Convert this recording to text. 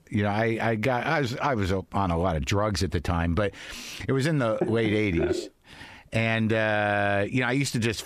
you know i i got i was i was on a lot of drugs at the time but it was in the late 80s and uh, you know i used to just